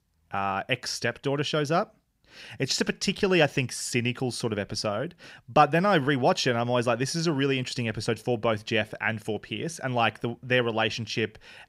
uh, ex stepdaughter shows up. It's just a particularly, I think, cynical sort of episode. But then I rewatch it, and I'm always like, "This is a really interesting episode for both Jeff and for Pierce, and like the, their relationship